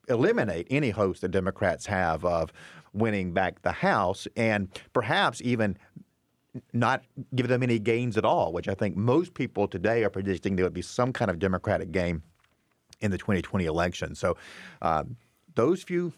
eliminate any hopes that Democrats have of winning back the House and perhaps even. Not give them any gains at all, which I think most people today are predicting there would be some kind of democratic game in the 2020 election. So, uh, those few,